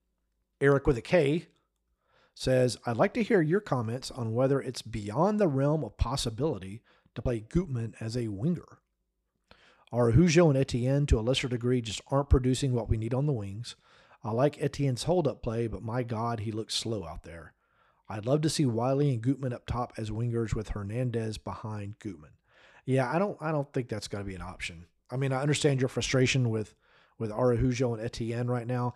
Eric with a K says I'd like to hear your comments on whether it's beyond the realm of possibility to play Gootman as a winger. Are Hujo and Etienne, to a lesser degree, just aren't producing what we need on the wings? I like Etienne's hold up play, but my God, he looks slow out there. I'd love to see Wiley and Gutman up top as wingers with Hernandez behind Gutman. Yeah, I don't, I don't think that's going to be an option. I mean, I understand your frustration with with Araujo and Etienne right now,